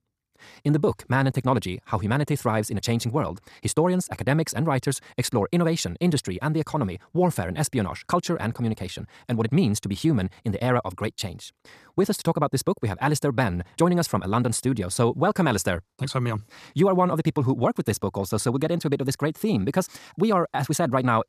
In the book Man and Technology How Humanity Thrives in a Changing World, historians, academics and writers explore innovation, industry and the economy, warfare and espionage, culture and communication, and what it means to be human in the era of great change. With us to talk about this book, we have Alistair Benn joining us from a London studio. So welcome, Alistair. Thanks for having me on. You are one of the people who work with this book also, so we'll get into a bit of this great theme. Because we are, as we said, right now